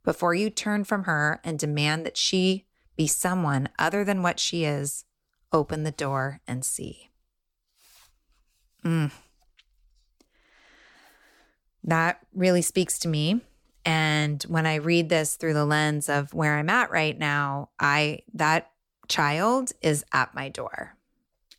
Before you turn from her and demand that she be someone other than what she is, open the door and see. Mm. That really speaks to me. And when I read this through the lens of where I'm at right now, I that child is at my door,